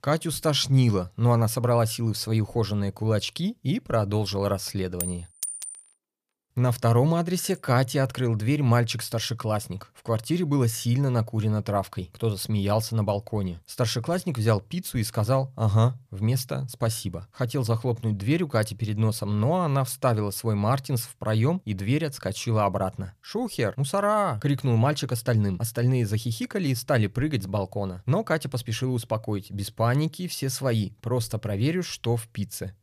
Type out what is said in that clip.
Катю стошнило, но она собрала силы в свои ухоженные кулачки и продолжила расследование. На втором адресе Катя открыл дверь мальчик-старшеклассник. В квартире было сильно накурено травкой. Кто-то смеялся на балконе. Старшеклассник взял пиццу и сказал «Ага», вместо «Спасибо». Хотел захлопнуть дверь у Кати перед носом, но она вставила свой Мартинс в проем и дверь отскочила обратно. «Шухер! Мусора!» — крикнул мальчик остальным. Остальные захихикали и стали прыгать с балкона. Но Катя поспешила успокоить. Без паники, все свои. Просто проверю, что в пицце.